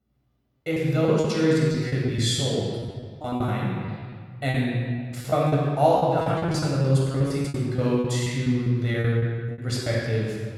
if those jerseys could be sold online and from the all the 100% of those proceeds would go to their respective